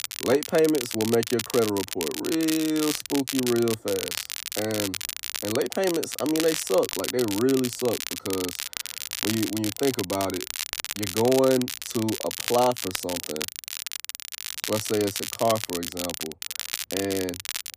Late payments will make your credit report real spooky real fast. And and late payments, I mean they suck, like they really suck because when you when you think about it, you're going to apply for something. Let's say it's a car for example, and